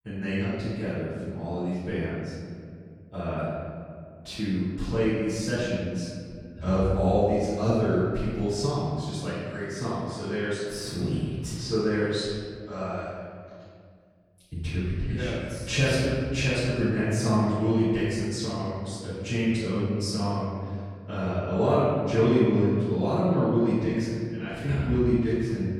and they got together from all of these bands, uh, to play these sessions of all these other people's songs, just like great songs. So there's sweet, so there's uh. Interpretation Chester, of Chester Burnett songs, Willie Dixon songs, a James Odin song, uh, a lot of Jolie Williams. A lot of them are Willie Dixon, and I think uh-huh. Willie Dixon.